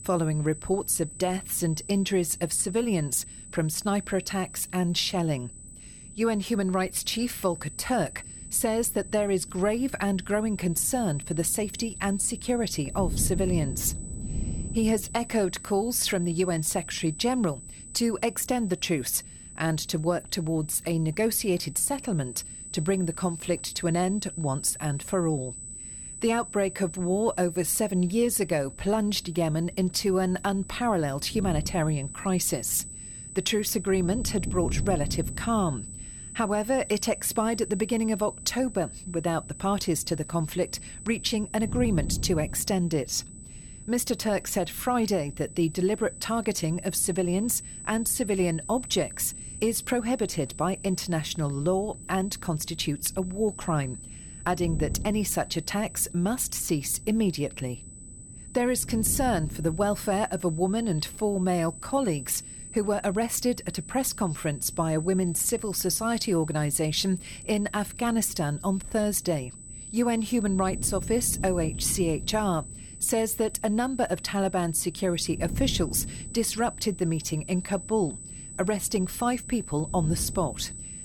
following reports of deaths and injuries of civilians from sniper attacks and shelling. UN Human Rights Chief Volker Turk says that there is grave and growing concern for the safety and security of civilians. He has echoed calls from the UN Secretary General to extend the truce and to work towards a negotiated settlement to bring the conflict to an end once and for all. The outbreak of war over seven years ago plunged Yemen into an unparalleled humanitarian crisis. The truce agreement had brought relative calm. However, it expired at the beginning of October without the parties to the conflict reaching an agreement to extend it. Mr. Turk said Friday that the deliberate targeting of civilians and civilian objects is prohibited by international law and constitutes a war crime, adding that any such attacks must cease immediately. There is concern for the welfare of a woman and four male colleagues who were arrested at a press conference by a women's civil society organization in Afghanistan on Thursday. UN Human Rights Office OHCHR says that a number of Taliban security officials disrupted the meeting in Kabul, arresting five people on the spot.